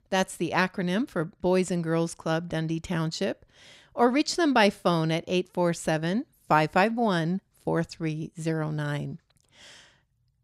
That's the acronym for Boys and Girls Club Dundee Township. Or reach them by phone at 847 551